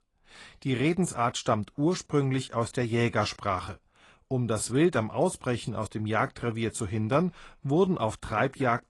Die Redensart stammt ursprünglich aus der Jägersprache. Um das Wild am Ausbrechen aus dem Jagdrevier zu hindern, wurden auf